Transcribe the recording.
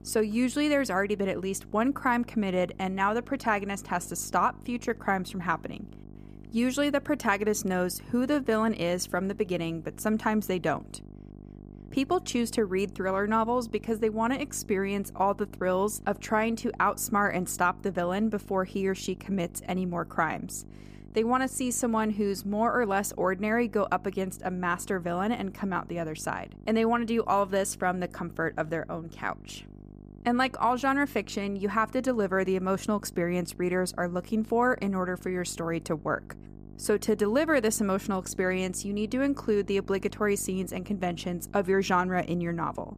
So, usually, there's already been at least one crime committed, and now the protagonist has to stop future crimes from happening. Usually, the protagonist knows who the villain is from the beginning, but sometimes they don't. People choose to read thriller novels because they want to experience all the thrills of trying to outsmart and stop the villain before he or she commits any more crimes. They want to see someone who's more or less ordinary go up against a master villain and come out the other side. And they want to do all of this from the comfort of their own couch. And like all genre fiction, you have to deliver the emotional experience readers are looking for in order for your story to work. So, to deliver this emotional experience, you need to include the obligatory scenes and conventions of your genre in your novel.